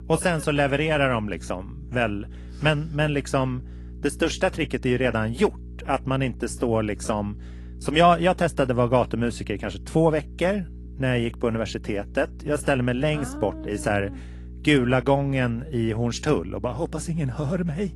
Och sen så levererar de liksom, väl. Men, men liksom, det största tricket är ju redan gjort. Att man inte står... liksom som jag, jag testade att vara gatumusiker kanske två veckor. När Jag gick på universitetet Jag ställde mig längst ah. bort i så här gula gången i Hornstull och bara... “Hoppas ingen hör mig